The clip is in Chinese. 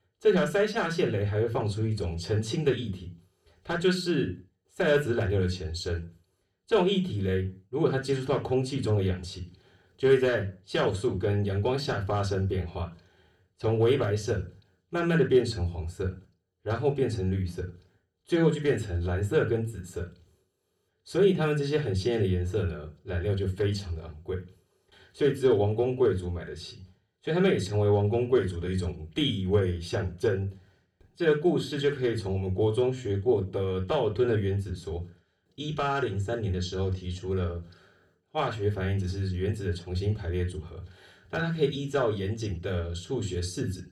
这条塞下线雷还会放出一种澄清的液体，它就是赛尔紫染料的前身。这种液体雷，如果它接触到空气中的氧气，就会在酵素跟阳光下发生变化，从微白色慢慢的变成黄色，然后变成绿色，最后就变成蓝色跟紫色。所以，他们这些很鲜艳的颜色呢，染料就非常的昂贵。所以只有王公贵族买得起，所以他们也成为王公贵族的一种地位象征。这个故事就可以从我们国中学过的道吞的原子说，一八零三年的时候提出了化学反应只是原子的重新排列组合，那他可以依照严谨的数学式子